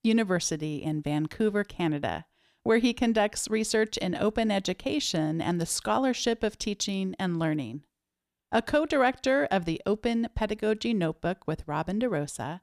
University in Vancouver, Canada, where he conducts research in open education and the scholarship of teaching and learning. A co director of the Open Pedagogy Notebook with Robin DeRosa.